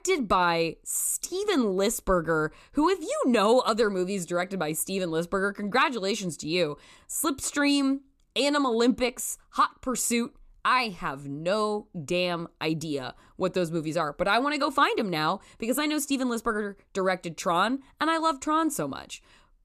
by Steven Lisberger who if you know other movies directed by Steven Lisberger congratulations to you slipstream animal olympics hot pursuit i have no damn idea what those movies are but i want to go find them now because i know Steven Lisberger directed Tron and i love Tron so much